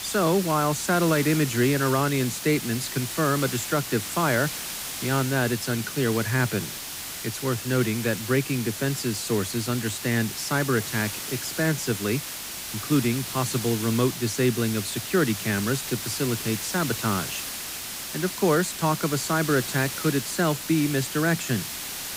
So, while satellite imagery and Iranian statements confirm a destructive fire, Beyond that, it's unclear what happened. It's worth noting that breaking defenses sources understand cyber attack expansively, including possible remote disabling of security cameras to facilitate sabotage. And of course, talk of a cyber attack could itself be misdirection.